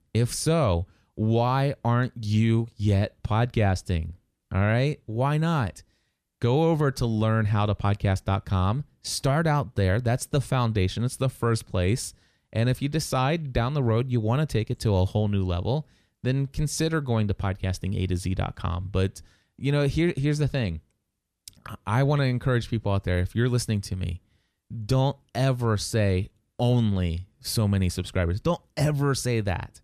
If so, why aren't you yet podcasting? All right. Why not go over to learn how to podcast.com. Start out there. That's the foundation. It's the first place. And if you decide down the road you want to take it to a whole new level, then consider going to podcastinga to z.com. But, you know, here, here's the thing I want to encourage people out there if you're listening to me, don't ever say only so many subscribers. Don't ever say that